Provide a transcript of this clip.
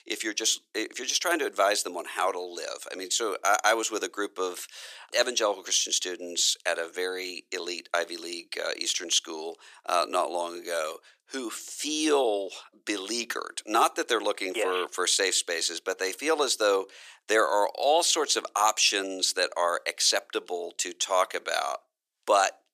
if you're just, if you're just trying to advise them on how to live. I mean, so I, I was with a group of evangelical Christian students at a very elite Ivy League uh, Eastern school uh, not long ago who feel beleaguered. Not that they're looking yeah. for, for safe spaces, but they feel as though there are all sorts of options that are acceptable to talk about. But